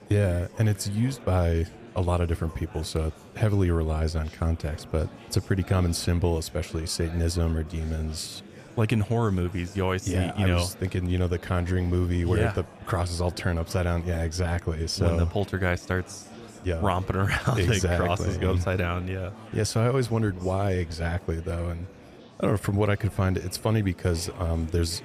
Yeah, and it's used by a lot of different people, so it heavily relies on context, but it's a pretty common symbol, especially Satanism or demons. Like in horror movies, you always yeah, see you I'm know I was thinking, you know, the conjuring movie where yeah. the crosses all turn upside down. Yeah, exactly. So when the poltergeist starts yeah, romping around exactly. the crosses mm-hmm. go upside down, yeah. Yeah, so I always wondered why exactly though. And I don't know from what I could find, it's funny because um, there's